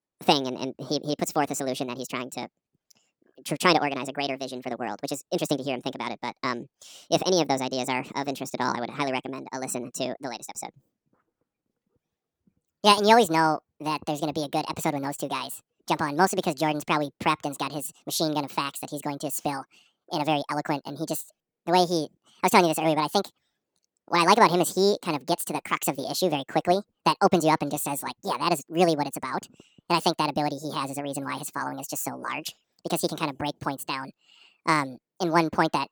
thing and and he he puts forth a solution that he's trying to tr- trying to organize a greater vision for the world, which is interesting to hear him think about it but um if any of those ideas are of interest at all i would highly recommend a listen to the latest episode yeah and you always know that there's going to be a good episode when those two guys jump on mostly because jordan's probably prepped and's got his machine gun of facts that he's going to spill in a very eloquent and he just the way he i was telling you this earlier but i think what I like about him is he kind of gets to the crux of the issue very quickly. That opens you up and just says, like, yeah, that is really what it's about. And I think that ability he has is a reason why his following is just so large because he can kind of break points down. Um, in one point that